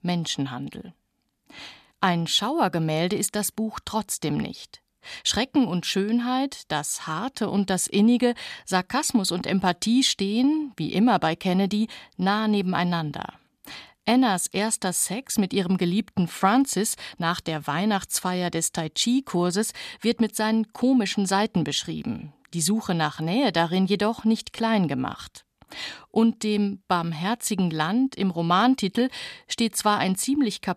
Menschenhandel. Ein Schauergemälde ist das Buch trotzdem nicht. Schrecken und Schönheit, das Harte und das Innige, Sarkasmus und Empathie stehen, wie immer bei Kennedy, nah nebeneinander. Annas erster Sex mit ihrem geliebten Francis nach der Weihnachtsfeier des Tai Chi-Kurses wird mit seinen komischen Seiten beschrieben, die Suche nach Nähe darin jedoch nicht klein gemacht. Und dem barmherzigen Land im Romantitel steht zwar ein ziemlich